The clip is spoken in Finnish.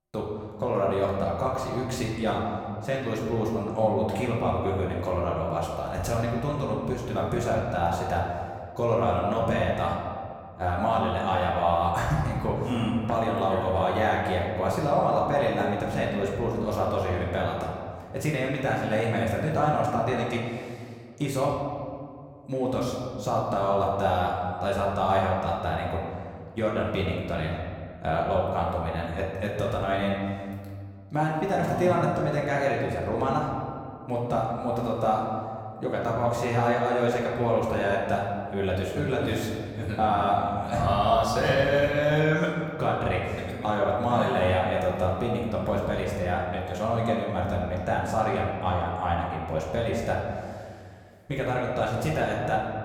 Colorado johtaa 2-1, ja St. Louis Blues on ollut kilpailukykyinen Colorado vastaan, Et se on niin kuin, tuntunut pystyvän pysäyttää sitä Coloradon nopeata, maalille ajavaa, niin kuin, mm, paljon laukovaa kyllä. jääkiekkoa sillä omalla pelillään mitä St. Louis Blues nyt osaa tosi hyvin pelata. Et siinä ei ole mitään sille ihmeellistä. Et nyt ainoastaan tietenkin iso muutos saattaa olla tää, tai saattaa aiheuttaa tämä niin Jordan Pinningtonin äh, loukkaantuminen. Et, et, tota noi, niin, mä en pitänyt oh. sitä tilannetta mitenkään erityisen rumana, mutta, mutta tota, joka tapauksessa siihen aj- ajoi sekä puolustaja että, yllätys, yllätys, äh, ASEM! Kadri, ajoivat maalille ja, ja, ja, ja tota, Pinnington pois pelistä. Ja nyt jos on oikein ymmärtänyt, niin tämän sarjan ajan ainakin pois pelistä. Mikä tarkoittaa sitten sitä, että